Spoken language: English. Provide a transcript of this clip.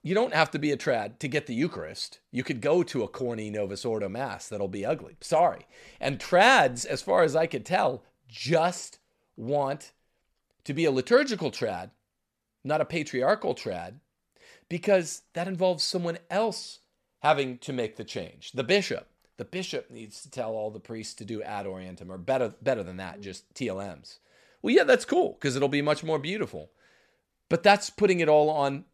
you don't have to be a trad to get the eucharist you could go to a corny novus ordo mass that'll be ugly sorry and trads as far as i could tell just want to be a liturgical trad not a patriarchal trad because that involves someone else having to make the change the bishop the bishop needs to tell all the priests to do ad Orientum, or better better than that just tlm's well yeah that's cool cuz it'll be much more beautiful but that's putting it all on